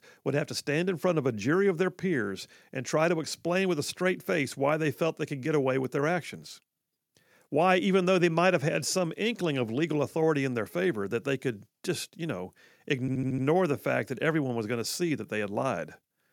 would have to stand in front of a jury of their peers and try to explain with a straight face why they felt they could get away with their actions. Why even though they might have had some inkling of legal authority in their favor that they could just, you know, Ignore the fact that everyone was going to see that they had lied.